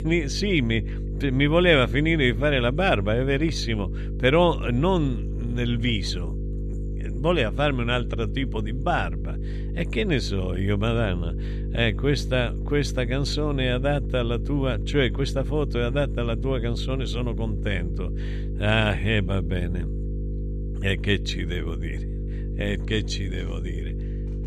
sì, mi, mi voleva finire di fare la barba, è verissimo, però non nel viso voleva farmi un altro tipo di barba e che ne so io madonna eh, questa, questa canzone è adatta alla tua cioè questa foto è adatta alla tua canzone sono contento Ah, e eh, va bene e eh, che ci devo dire e eh, che ci devo dire